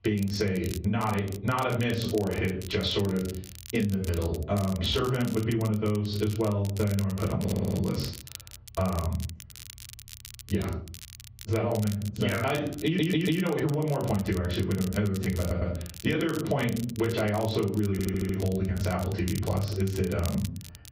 being say not a not a miss or a hit just sort of in the middle um servant would be one of those as well that i know i put on the list um yeah is that all me yeah that, i you know what? here one more point too actually when i think about it. the other point which i also really hold against apple tv plus is that um